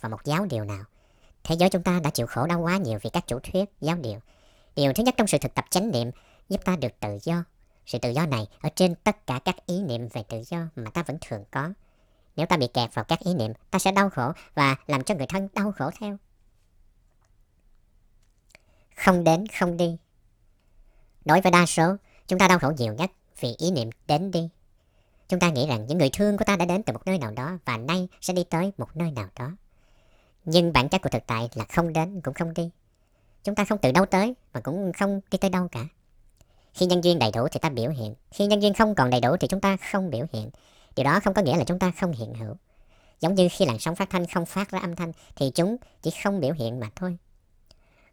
một giáo điều nào. Thế giới chúng ta đã chịu khổ đau quá nhiều vì các chủ thuyết, giáo điều. Điều thứ nhất trong sự thực tập chánh niệm giúp ta được tự do. Sự tự do này ở trên tất cả các ý niệm về tự do mà ta vẫn thường có. Nếu ta bị kẹt vào các ý niệm ta sẽ đau khổ và làm cho người thân đau khổ theo. Không đến không đi. Đối với đa số, chúng ta đau khổ nhiều nhất vì ý niệm đến đi. Chúng ta nghĩ rằng những người thương của ta đã đến từ một nơi nào đó và nay sẽ đi tới một nơi nào đó. Nhưng bản chất của thực tại là không đến cũng không đi chúng ta không từ đâu tới mà cũng không đi tới đâu cả khi nhân duyên đầy đủ thì ta biểu hiện khi nhân duyên không còn đầy đủ thì chúng ta không biểu hiện điều đó không có nghĩa là chúng ta không hiện hữu giống như khi làn sóng phát thanh không phát ra âm thanh thì chúng chỉ không biểu hiện mà thôi